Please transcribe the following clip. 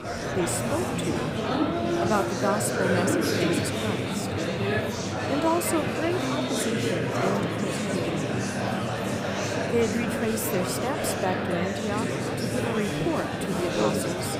they spoke to about the Gospel message of Jesus Christ, and also great opposition and persecution. They had retraced their steps back to Antioch to give a report to the apostles